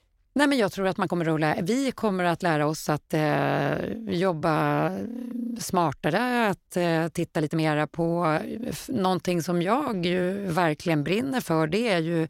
Nej, men jag tror att, man kommer att lära, Vi kommer att lära oss att eh, jobba smartare, att eh, titta lite mera på, någonting som jag ju verkligen brinner för, det är ju